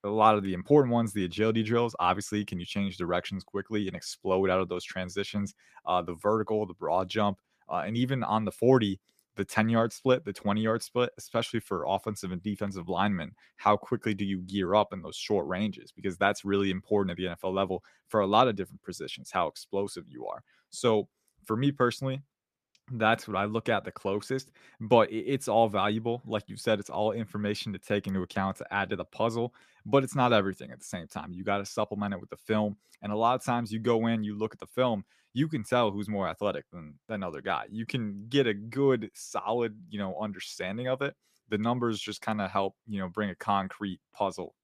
a lot of the important ones the agility drills obviously can you change directions quickly and explode out of those transitions uh the vertical the broad jump uh, and even on the 40. The 10 yard split, the 20 yard split, especially for offensive and defensive linemen, how quickly do you gear up in those short ranges? Because that's really important at the NFL level for a lot of different positions, how explosive you are. So for me personally, that's what i look at the closest but it's all valuable like you said it's all information to take into account to add to the puzzle but it's not everything at the same time you got to supplement it with the film and a lot of times you go in you look at the film you can tell who's more athletic than, than another guy you can get a good solid you know understanding of it the numbers just kind of help you know bring a concrete puzzle